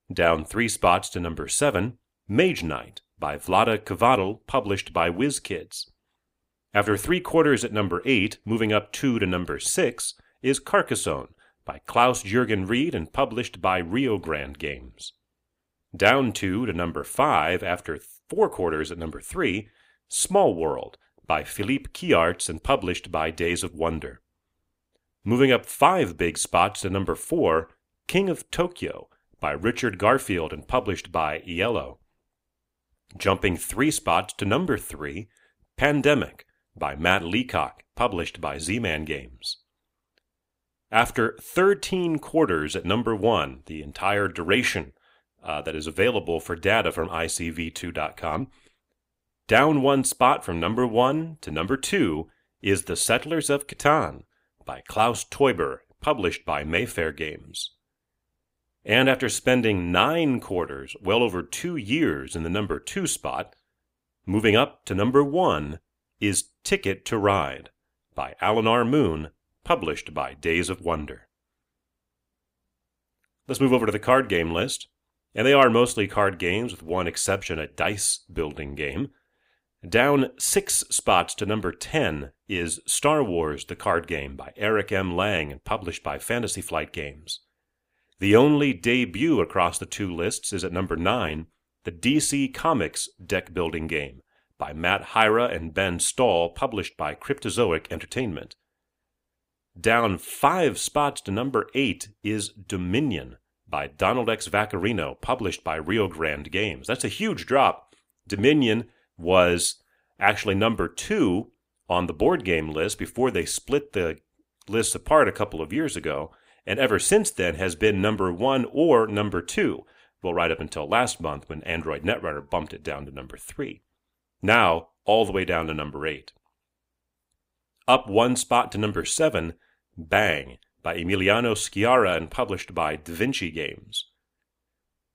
Down three spots to number seven, Mage Knight by Vlada Kvadl, published by WizKids. After three quarters at number eight, moving up two to number six, is Carcassonne by Klaus Jurgen Reed and published by Rio Grande Games. Down two to number five, after four quarters at number three, Small World by Philippe Kiarz and published by Days of Wonder. Moving up five big spots to number four, King of Tokyo by Richard Garfield and published by Yellow. Jumping three spots to number three, Pandemic by Matt Leacock published by Z-Man Games. After thirteen quarters at number one, the entire duration uh, that is available for data from icv2.com, down one spot from number one to number two is The Settlers of Catan. By Klaus Teuber, published by Mayfair Games. And after spending nine quarters, well over two years, in the number two spot, moving up to number one is Ticket to Ride by Alan R. Moon, published by Days of Wonder. Let's move over to the card game list. And they are mostly card games, with one exception a dice building game. Down six spots to number 10 is Star Wars, the card game by Eric M. Lang and published by Fantasy Flight Games. The only debut across the two lists is at number 9, the DC Comics deck building game by Matt Hira and Ben Stahl, published by Cryptozoic Entertainment. Down five spots to number 8 is Dominion by Donald X. Vaccarino, published by Rio Grande Games. That's a huge drop. Dominion was actually number two on the board game list before they split the list apart a couple of years ago, and ever since then has been number one or number two. Well right up until last month when Android Netrunner bumped it down to number three. Now all the way down to number eight. Up one spot to number seven, bang, by Emiliano Schiara and published by Da Vinci Games.